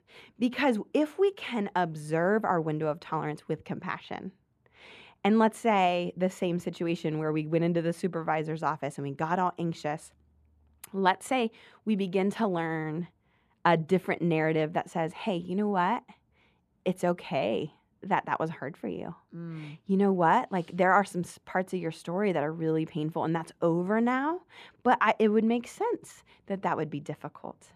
because if we can observe our window of tolerance with compassion. And let's say the same situation where we went into the supervisor's office and we got all anxious. Let's say we begin to learn a different narrative that says, hey, you know what? It's okay that that was hard for you. Mm. You know what? Like there are some parts of your story that are really painful and that's over now, but I, it would make sense that that would be difficult.